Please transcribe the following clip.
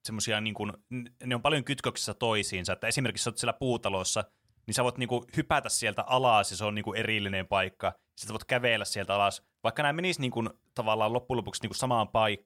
niin kuin, ne on paljon kytköksissä toisiinsa, että esimerkiksi jos oot siellä puutaloissa, niin sä voit niin hypätä sieltä alas ja se on niin erillinen paikka, sitten voit kävellä sieltä alas. Vaikka nämä menisivät niin tavallaan loppujen lopuksi niin samaan